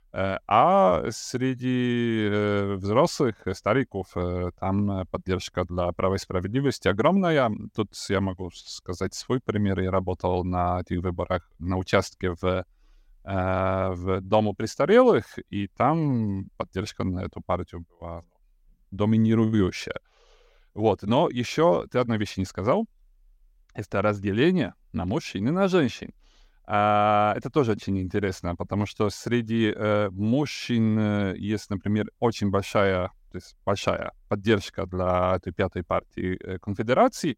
э, а среди э, взрослых стариков э, там поддержка для правой справедливости огромная тут я могу сказать свой пример Я работал на этих выборах на участке в э, в дому престарелых и там поддержка на эту партию была доминирующая, вот. Но еще ты одна вещь не сказал. Это разделение на мужчин и на женщин. Это тоже очень интересно, потому что среди мужчин есть, например, очень большая то есть большая поддержка для этой пятой партии Конфедерации,